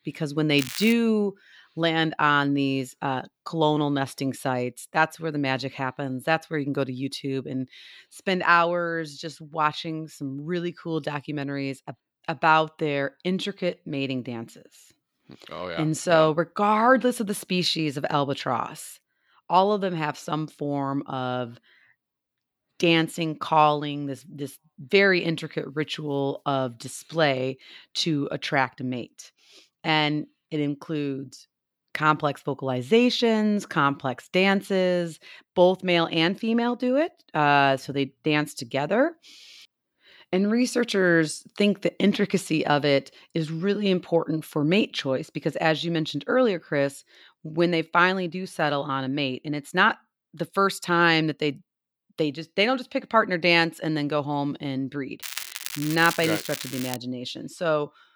because when they do. Land on these uh, colonial nesting sites. That's where the magic happens. That's where you can go to YouTube and spend hours just watching some really cool documentaries ab- about their intricate mating dances. Oh yeah! And yeah. so, regardless of the species of albatross, all of them have some form of dancing, calling this this very intricate ritual of display to attract a mate, and it includes complex vocalizations complex dances both male and female do it uh, so they dance together and researchers think the intricacy of it is really important for mate choice because as you mentioned earlier chris when they finally do settle on a mate and it's not the first time that they they just they don't just pick a partner dance and then go home and breed not by right. any stretch of the imagination so